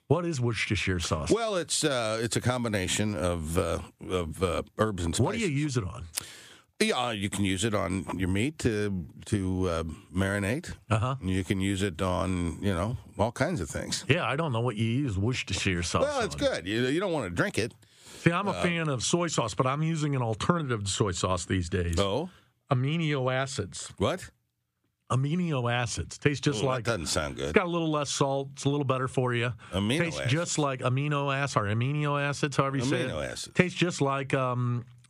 What is Worcestershire sauce? Well, it's uh, it's a combination of uh, of uh, herbs and spices. What do you use it on? Yeah, you can use it on your meat to to marinate. Uh huh. You can use it on, you know, all kinds of things. Yeah, I don't know what you use Worcestershire sauce on. Well, it's on. good. You, you don't want to drink it. See, I'm a uh, fan of soy sauce, but I'm using an alternative to soy sauce these days. Oh? Amino acids. What? Amino acids. Tastes just oh, well, like... That doesn't sound good. It's got a little less salt. It's a little better for you. Amino Tastes acids. Tastes just like amino acids, or amino acids, however you amino say acids. it. Amino acids. Tastes just like um,